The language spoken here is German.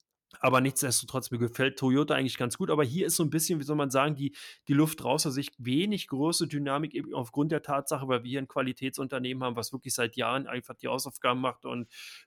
Aber nichtsdestotrotz, mir gefällt Toyota eigentlich ganz gut. Aber hier ist so ein bisschen, wie soll man sagen, die, die Luft draußen sich also wenig große Dynamik eben aufgrund der Tatsache, weil wir hier ein Qualitätsunternehmen haben, was wirklich seit Jahren einfach die Hausaufgaben macht und